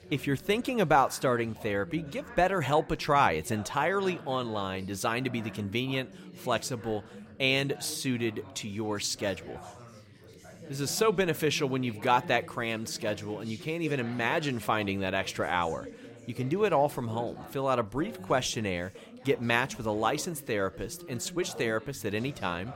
If you're thinking about starting therapy, give BetterHelp a try. It's entirely online, designed to be the convenient, flexible, and suited to your schedule. This is so beneficial when you've got that crammed schedule and you can't even imagine finding that extra hour. You can do it all from home. Fill out a brief questionnaire, get matched with a licensed therapist, and switch therapists at any time